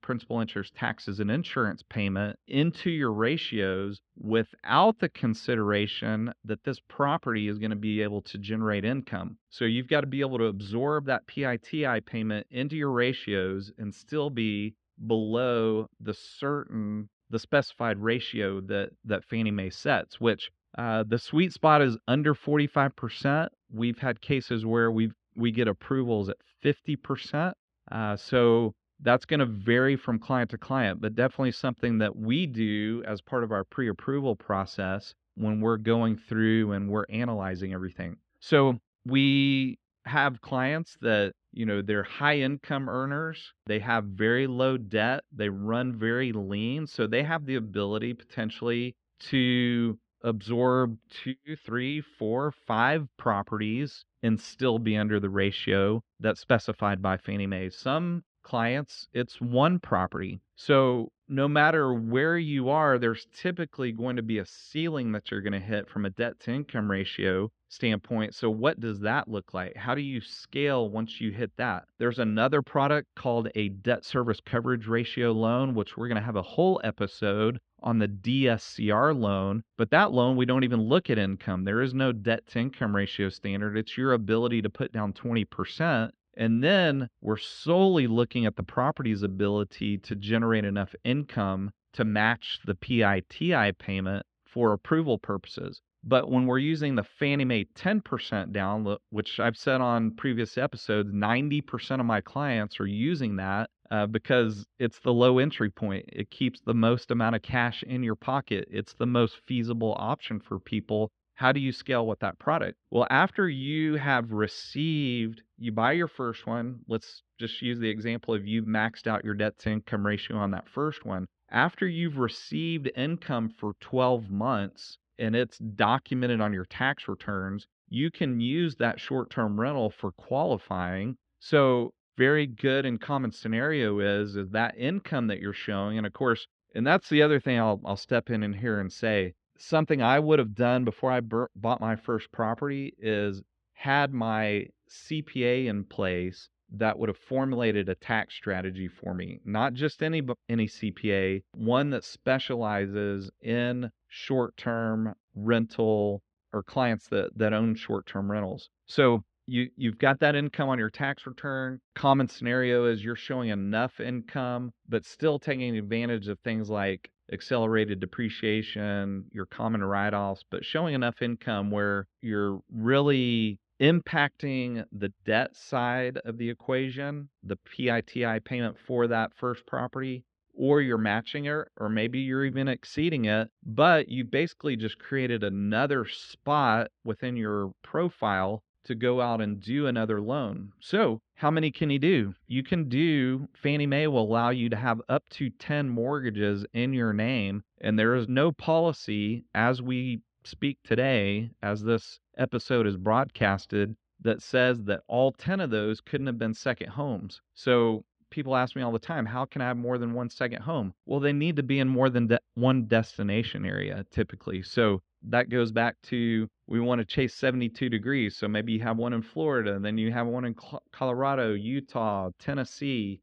principal interest taxes and insurance payment into your ratios without the consideration that this property is going to be able to generate income so you've got to be able to absorb that p-i-t-i payment into your ratios and still be below the certain the specified ratio that that fannie mae sets which uh, the sweet spot is under 45% we've had cases where we we get approvals at 50% uh, so, that's going to vary from client to client, but definitely something that we do as part of our pre approval process when we're going through and we're analyzing everything. So, we have clients that, you know, they're high income earners, they have very low debt, they run very lean. So, they have the ability potentially to. Absorb two, three, four, five properties and still be under the ratio that's specified by Fannie Mae. Some clients, it's one property. So, no matter where you are, there's typically going to be a ceiling that you're going to hit from a debt to income ratio standpoint. So, what does that look like? How do you scale once you hit that? There's another product called a debt service coverage ratio loan, which we're going to have a whole episode. On the DSCR loan, but that loan, we don't even look at income. There is no debt to income ratio standard. It's your ability to put down 20%. And then we're solely looking at the property's ability to generate enough income to match the PITI payment for approval purposes. But when we're using the Fannie Mae 10% down, which I've said on previous episodes, 90% of my clients are using that. Uh, because it's the low entry point. It keeps the most amount of cash in your pocket. It's the most feasible option for people. How do you scale with that product? Well, after you have received, you buy your first one. Let's just use the example of you've maxed out your debt to income ratio on that first one. After you've received income for 12 months and it's documented on your tax returns, you can use that short term rental for qualifying. So, very good and common scenario is, is that income that you're showing and of course and that's the other thing i'll, I'll step in in here and say something i would have done before i bur- bought my first property is had my cpa in place that would have formulated a tax strategy for me not just any any cpa one that specializes in short-term rental or clients that that own short-term rentals so you, you've got that income on your tax return. Common scenario is you're showing enough income, but still taking advantage of things like accelerated depreciation, your common write offs, but showing enough income where you're really impacting the debt side of the equation, the PITI payment for that first property, or you're matching it, or maybe you're even exceeding it, but you basically just created another spot within your profile. To go out and do another loan. So, how many can you do? You can do, Fannie Mae will allow you to have up to 10 mortgages in your name. And there is no policy as we speak today, as this episode is broadcasted, that says that all 10 of those couldn't have been second homes. So, people ask me all the time, how can I have more than one second home? Well, they need to be in more than one destination area typically. So, that goes back to we want to chase 72 degrees. So maybe you have one in Florida, and then you have one in Colorado, Utah, Tennessee.